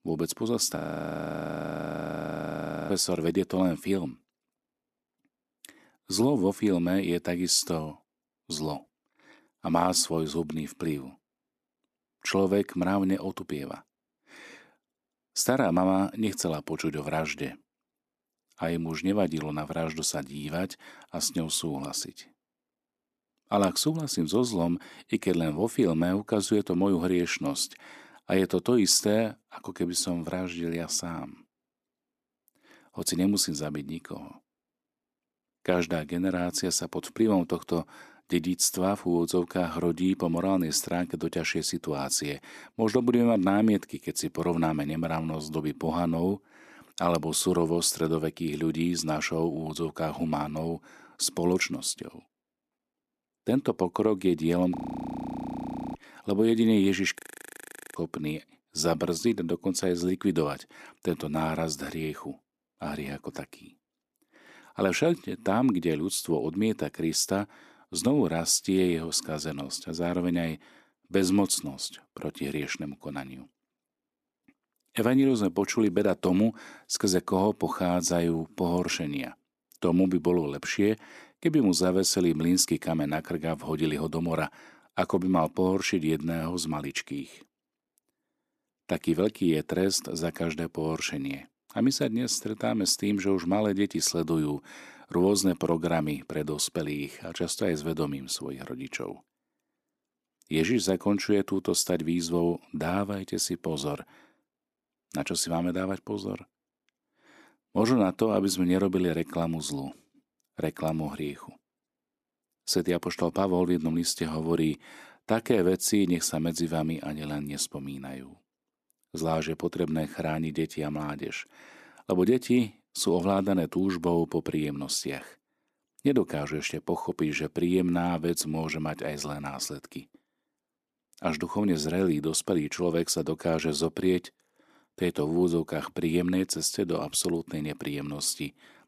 vôbec pozastavujem profesor vedie to len film. Zlo vo filme je takisto zlo a má svoj zubný vplyv. Človek mravne otupieva. Stará mama nechcela počuť o vražde a jej muž nevadilo na vraždu sa dívať a s ňou súhlasiť. Ale ak súhlasím so zlom, i keď len vo filme ukazuje to moju hriešnosť a je to to isté, ako keby som vraždil ja sám. Hoci nemusím zabiť nikoho. Každá generácia sa pod vplyvom tohto dedictva v úvodzovkách rodí po morálnej stránke do ťažšie situácie. Možno budeme mať námietky, keď si porovnáme nemravnosť doby pohanov alebo surovo stredovekých ľudí s našou úvodzovkách humánou spoločnosťou. Tento pokrok je dielom lebo jedine Ježiš Kristus schopný zabrzdiť a dokonca aj zlikvidovať tento nárast hriechu a hriech ako taký. Ale však tam, kde ľudstvo odmieta Krista, znovu rastie jeho skazenosť a zároveň aj bezmocnosť proti hriešnemu konaniu. Evanílu sme počuli beda tomu, skrze koho pochádzajú pohoršenia. Tomu by bolo lepšie, keby mu zaveseli mlínsky kamen na krga vhodili ho do mora, ako by mal pohoršiť jedného z maličkých. Taký veľký je trest za každé pohoršenie. A my sa dnes stretáme s tým, že už malé deti sledujú rôzne programy pre dospelých a často aj s vedomím svojich rodičov. Ježiš zakončuje túto stať výzvou Dávajte si pozor. Na čo si máme dávať pozor? Možno na to, aby sme nerobili reklamu zlu reklamu hriechu. Sv. Apoštol Pavol v jednom liste hovorí, také veci nech sa medzi vami ani len nespomínajú. Zvlášť je potrebné chrániť deti a mládež, lebo deti sú ovládané túžbou po príjemnostiach. nedokáže ešte pochopiť, že príjemná vec môže mať aj zlé následky. Až duchovne zrelý, dospelý človek sa dokáže zoprieť v tejto vôzovkách príjemnej ceste do absolútnej nepríjemnosti,